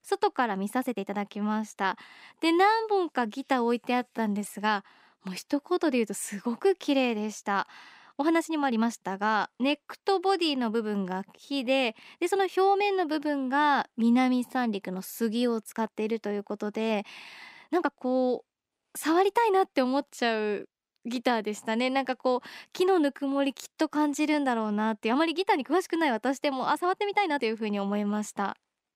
外から見させていただきましたで何本かギター置いてあったんですがもう一言で言うとすごく綺麗でしたお話にもありましたがネックとボディの部分が木で,でその表面の部分が南三陸の杉を使っているということで。なんかこう触りたたいななっって思っちゃううギターでしたねなんかこう木のぬくもりきっと感じるんだろうなってあまりギターに詳しくない私でもあ触ってみたたいいいなとううふうに思いました